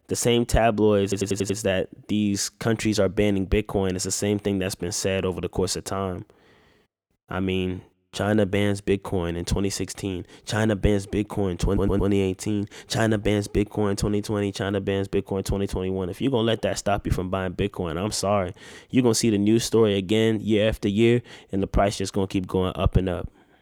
the same tabloids that these countries are banning Bitcoin is the same thing that's been said over the course of time. I mean, china bans bitcoin in 2016 china bans bitcoin in 2018 china bans bitcoin 2020 china bans bitcoin 2021 if you're going to let that stop you from buying bitcoin i'm sorry you're going to see the news story again year after year and the price just going to keep going up and up